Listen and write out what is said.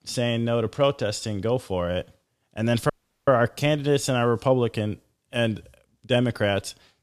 saying no to protesting. Go for it. And then for our candidates and our Republican and Democrats,